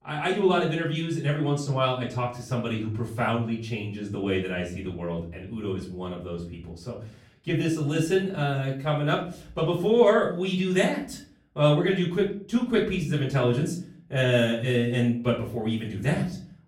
I, I do a lot of interviews, and every once in a while I talk to somebody who profoundly changes the way that I see the world, and Udo is one of those people so give this a listen uh, coming up but before we do that uh, we're going to do quick, two quick pieces of intelligence uh, and, but before we even do that